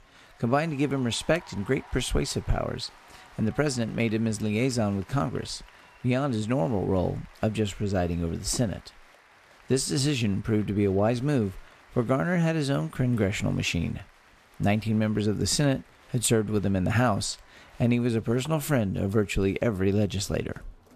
combined to give him respect and great persuasive powers, and the president made him his liaison with Congress, beyond his normal role of just presiding over the Senate. This decision proved to be a wise move, for Garner had his own congressional machine. Nineteen members of the Senate had served with him in the House, and he was a personal friend of virtually every legislator.